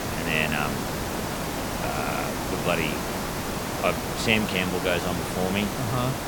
and then um, uh, we're bloody, um, Sam Campbell goes on before me. Uh huh.